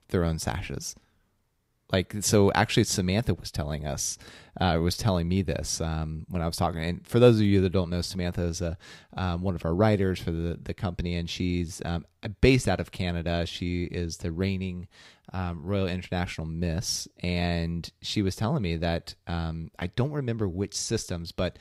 their own sashes. Like so, actually, Samantha was telling us, uh, was telling me this um, when I was talking. And for those of you that don't know, Samantha is a, um, one of our writers for the the company, and she's um, based out of Canada. She is the reigning um, Royal International Miss, and she was telling me that um, I don't remember which systems, but